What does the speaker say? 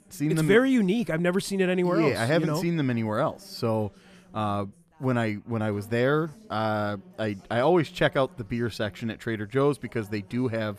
seen it's them it's very unique i've never seen it anywhere yeah, else Yeah i haven't you know? seen them anywhere else so uh when i when i was there uh i i always check out the beer section at trader joe's because they do